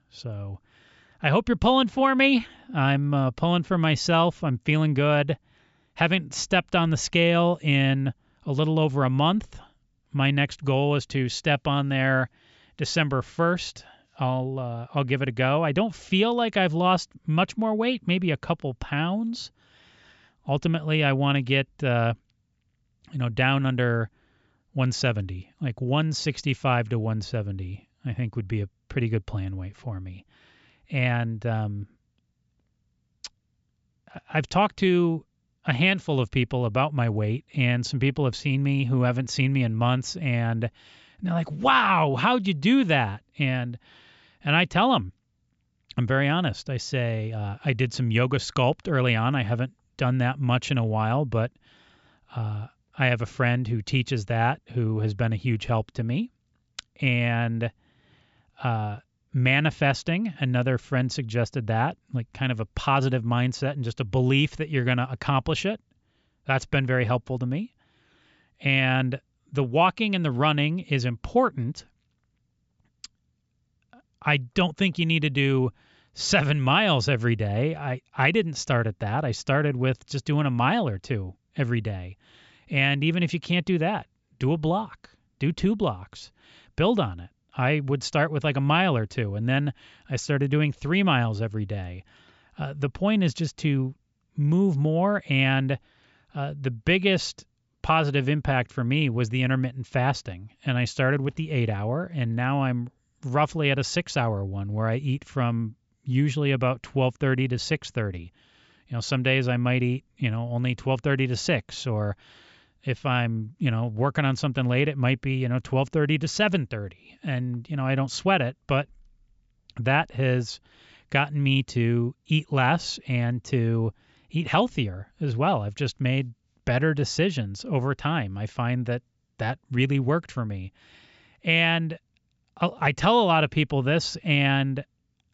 So I hope you're pulling for me. I'm uh, pulling for myself. I'm feeling good. Haven't stepped on the scale in a little over a month. My next goal is to step on there December 1st. I'll uh, I'll give it a go. I don't feel like I've lost much more weight, maybe a couple pounds. Ultimately, I want to get uh, you know down under 170, like 165 to 170. I think would be a pretty good plan weight for me. And um, I've talked to a handful of people about my weight, and some people have seen me who haven't seen me in months, and. And they're like wow how'd you do that and and i tell them i'm very honest i say uh, i did some yoga sculpt early on i haven't done that much in a while but uh, i have a friend who teaches that who has been a huge help to me and uh, manifesting another friend suggested that like kind of a positive mindset and just a belief that you're going to accomplish it that's been very helpful to me and the walking and the running is important. I don't think you need to do seven miles every day. I, I didn't start at that. I started with just doing a mile or two every day. And even if you can't do that, do a block, do two blocks, build on it. I would start with like a mile or two, and then I started doing three miles every day. Uh, the point is just to move more, and uh, the biggest. Positive impact for me was the intermittent fasting and I started with the 8 hour and now I'm roughly at a 6 hour one where I eat from usually about 12:30 to 6:30 you know some days I might eat you know only 12:30 to 6 or if I'm you know working on something late it might be you know 12:30 to 7:30 and you know I don't sweat it but that has gotten me to eat less and to eat healthier as well I've just made Better decisions over time. I find that that really worked for me. And I tell a lot of people this, and